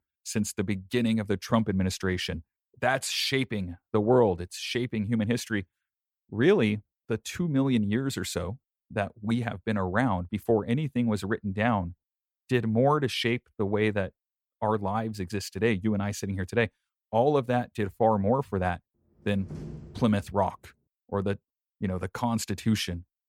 since the beginning of the Trump administration, that's shaping the world. It's shaping human history. Really, the two million years or so that we have been around, before anything was written down, did more to shape the way that our lives exist today, you and I sitting here today all of that did far more for that than plymouth rock or the you know the constitution